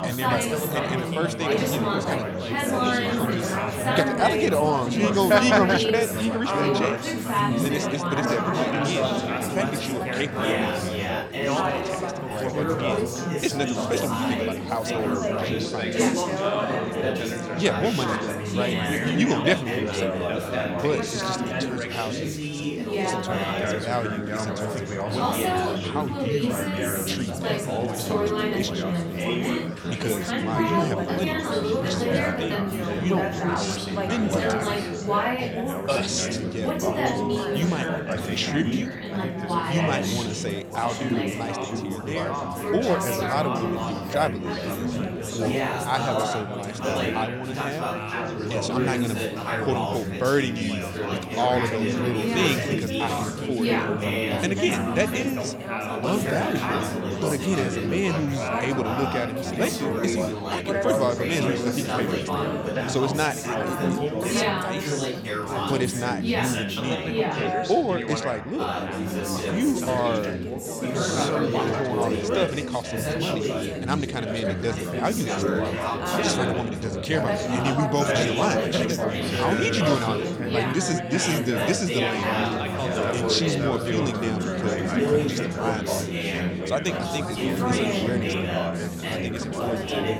and everybody like and, and the first thing you know it's kind of you're like, oh, so you're gonna just mm-hmm. you got the alligator arms, you ain't gonna you going reach for that, you ain't gonna reach for that check. Mm-hmm. Then it's, it's but it's that point. Again, the fact that you are capable of paying for it is fantastic, right? Like again, it's nothing wrong, especially when you think about a household or mm-hmm. just unifying a couple, like yeah, more money's better, right? right. you you gonna definitely hear us say that. Mm-hmm. But it's just in terms of how it's being presented, it's in terms of how it's yeah. valued, it's in terms of like what how you treat that when you come into a relationship. Because while you might have your money, which is a beautiful thing, you don't want to spend it mm-hmm. on us together. Absolutely. You might contribute. Mm-hmm. You might want to say, I'll do little nice things here and there. Or as a lot of women do, which I believe is, well, I have a certain lifestyle I want to have. And so I'm not going to, quote unquote, burden you with all of those little things because I can afford them. Right. And again, that is of value. But again, as a man who's able to look at and be selective, it's either I can first of all, if a man's really selective, he can pay for that stuff. Right. So it's not it, it, mm-hmm. it it's nice, but it's not moving the needle. Right. Or it's like, look, if you are so gung-ho and all that stuff and it costs so mm-hmm. much money and i'm the kind of man that doesn't value that stuff right i'll just find a woman that doesn't care about that yes. and then we both yes. just align like she just, i don't need you doing mm-hmm. all that like this is this is the this is the lane we in mm-hmm. and she's more appealing now because we just align on things so i think i think again it's an awareness thing Absolutely. Um, and i think it's important to